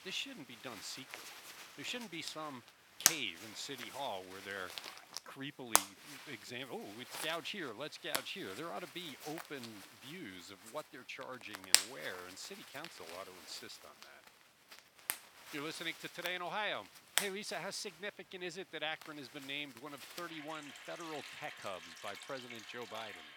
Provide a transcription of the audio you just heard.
This shouldn't be done secretly. There shouldn't be some cave in city hall where they're creepily examining. Oh, it's gouge here. Let's gouge here. There ought to be open views of what they're charging and where. And city council ought to insist on that. You're listening to Today in Ohio. Hey Lisa, how significant is it that Akron has been named one of 31 federal tech hubs by President Joe Biden?